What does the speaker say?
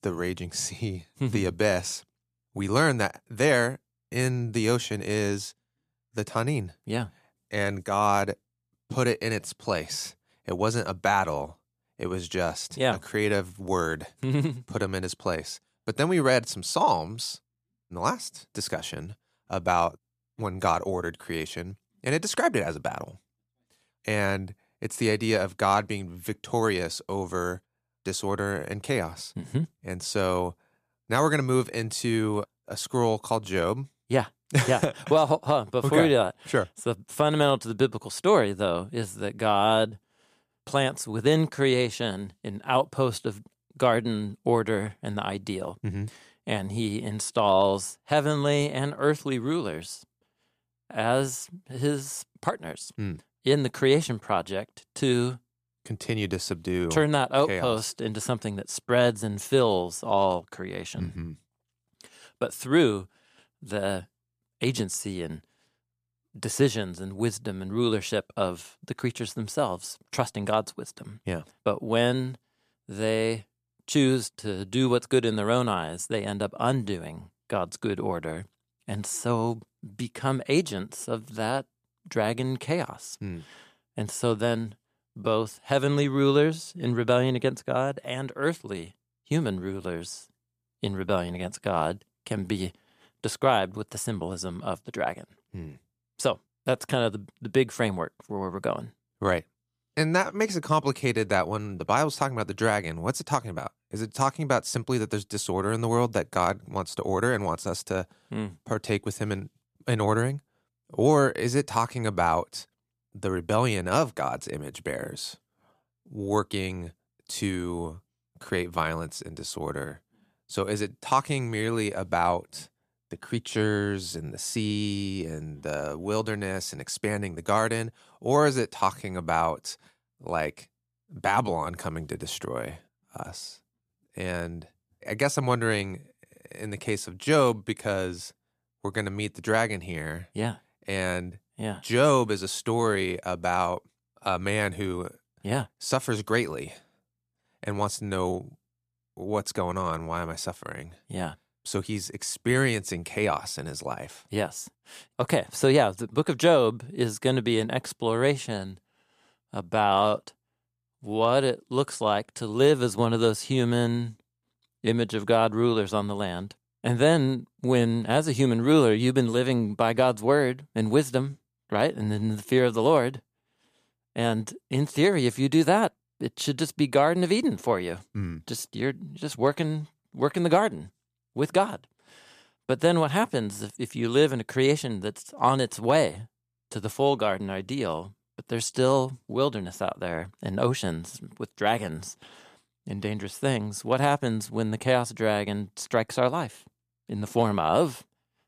the raging sea, the abyss. We learn that there, in the ocean is the tannin yeah and god put it in its place it wasn't a battle it was just yeah. a creative word put him in his place but then we read some psalms in the last discussion about when god ordered creation and it described it as a battle and it's the idea of god being victorious over disorder and chaos mm-hmm. and so now we're going to move into a scroll called job yeah well uh, before okay. we do that sure so the fundamental to the biblical story though is that god plants within creation an outpost of garden order and the ideal mm-hmm. and he installs heavenly and earthly rulers as his partners mm. in the creation project to continue to subdue turn that outpost chaos. into something that spreads and fills all creation mm-hmm. but through the agency and decisions and wisdom and rulership of the creatures themselves trusting god's wisdom yeah but when they choose to do what's good in their own eyes they end up undoing god's good order and so become agents of that dragon chaos mm. and so then both heavenly rulers in rebellion against god and earthly human rulers in rebellion against god can be described with the symbolism of the dragon hmm. so that's kind of the, the big framework for where we're going right and that makes it complicated that when the bible's talking about the dragon what's it talking about is it talking about simply that there's disorder in the world that god wants to order and wants us to hmm. partake with him in in ordering or is it talking about the rebellion of god's image bearers working to create violence and disorder so is it talking merely about the creatures and the sea and the wilderness and expanding the garden, or is it talking about like Babylon coming to destroy us? And I guess I'm wondering in the case of Job because we're going to meet the dragon here. Yeah, and yeah. Job is a story about a man who yeah suffers greatly and wants to know what's going on. Why am I suffering? Yeah. So he's experiencing chaos in his life. Yes. Okay. So yeah, the Book of Job is going to be an exploration about what it looks like to live as one of those human image of God rulers on the land, and then when, as a human ruler, you've been living by God's word and wisdom, right, and in the fear of the Lord. And in theory, if you do that, it should just be Garden of Eden for you. Mm. Just you're just working working the garden with god but then what happens if, if you live in a creation that's on its way to the full garden ideal but there's still wilderness out there and oceans with dragons and dangerous things what happens when the chaos dragon strikes our life in the form of